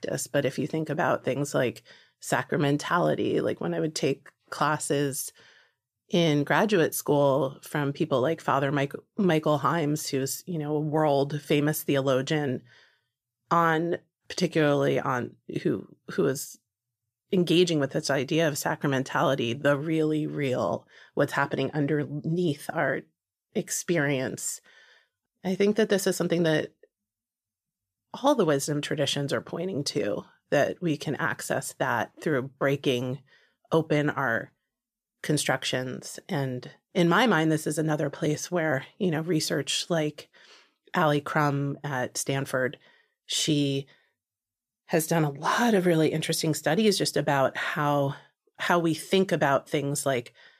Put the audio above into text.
but if you think about things like sacramentality, like when I would take classes in graduate school from people like Father Mike, Michael Himes, who's, you know, a world famous theologian on particularly on who, who is engaging with this idea of sacramentality, the really real, what's happening underneath our experience. I think that this is something that all the wisdom traditions are pointing to that we can access that through breaking open our constructions. And in my mind, this is another place where, you know, research like Ali Crum at Stanford, she has done a lot of really interesting studies just about how how we think about things like